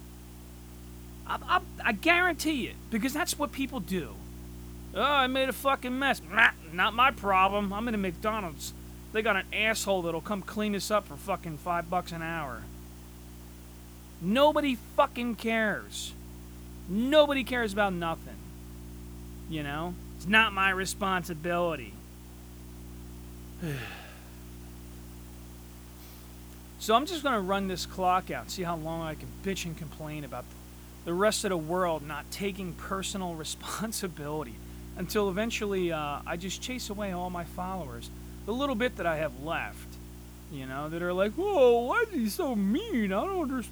I, I, I guarantee it because that's what people do. Oh, I made a fucking mess. Nah, not my problem. I'm in a McDonald's. They got an asshole that'll come clean this up for fucking five bucks an hour. Nobody fucking cares. Nobody cares about nothing. You know? It's not my responsibility. so I'm just going to run this clock out and see how long I can bitch and complain about the rest of the world not taking personal responsibility. Until eventually uh, I just chase away all my followers. The little bit that I have left. You know, that are like, whoa, why is he so mean? I don't